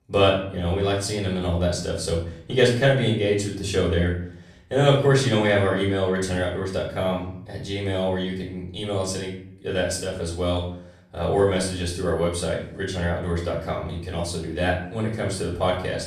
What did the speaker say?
but you know we like seeing them and all that stuff so you guys can kind of be engaged with the show there and then of course you know we have our email com at gmail where you can email us any of that stuff as well uh, or message us through our website com. you can also do that when it comes to the